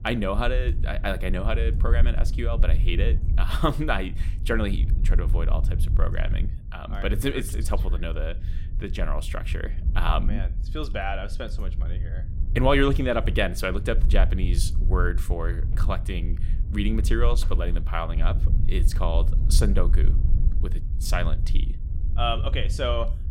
I know how to, I, like, I know how to program in SQL, but I hate it. Um, I generally try to avoid all types of programming, um, but right. it's, it's, it's helpful to know the, the general structure. Um, oh man, it feels bad. I've spent so much money here. And while you're looking that up again, so I looked up the Japanese word for collecting reading materials, but letting them piling up. It's called sundoku with a silent T. Um, okay, so